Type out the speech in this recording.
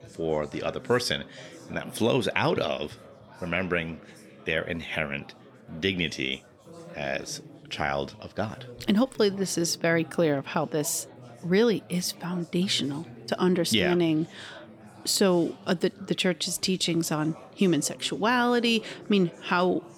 for the other person and that flows out of remembering their inherent dignity as a child of god and hopefully this is very clear of how this really is foundational to understanding yeah. So uh, the the church's teachings on human sexuality, I mean,